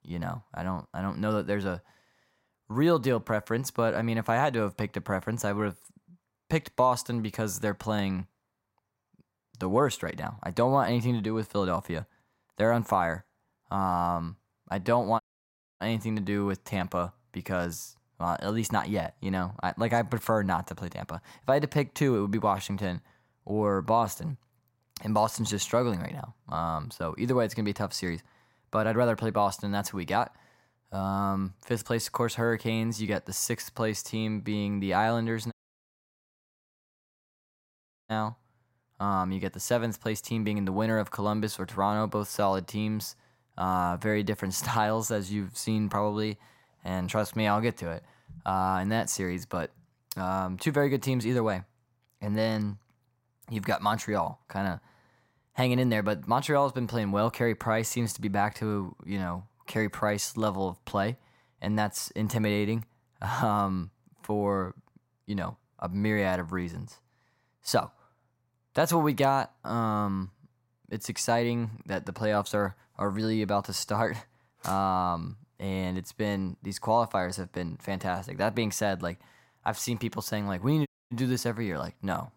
you know, I don't, I don't know that there's a real deal preference. But I mean, if I had to have picked a preference, I would have picked Boston because they're playing the worst right now. I don't want anything to do with Philadelphia. They're on fire. Um I don't want anything to do with Tampa because well, at least not yet, you know. I, like I prefer not to play Tampa. If I had to pick two, it would be Washington or Boston. And Boston's just struggling right now. Um so either way it's gonna be a tough series. But I'd rather play Boston, that's who we got. Um fifth place of course hurricanes. You got the sixth place team being the Islanders now. Um you get the seventh place team being in the winner of Columbus or Toronto, both solid teams. Uh very different styles, as you've seen probably. And trust me, I'll get to it uh, in that series. But um, two very good teams either way. And then you've got Montreal kind of hanging in there. But Montreal has been playing well. Carrie Price seems to be back to, you know, Carrie Price level of play. And that's intimidating um, for, you know, a myriad of reasons. So that's what we got. Um, it's exciting that the playoffs are, are really about to start. Um, and it's been, these qualifiers have been fantastic. That being said, like, I've seen people saying, like, we need to do this every year. Like, no,